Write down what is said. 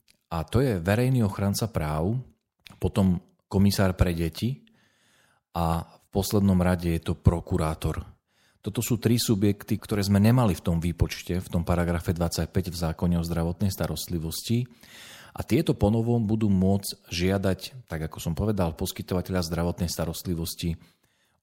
A to je verejný ochranca práv, potom komisár pre deti a v poslednom rade je to prokurátor. Toto sú tri subjekty, ktoré sme nemali v tom výpočte, v tom paragrafe 25 v Zákone o zdravotnej starostlivosti. A tieto ponovom budú môcť žiadať, tak ako som povedal, poskytovateľa zdravotnej starostlivosti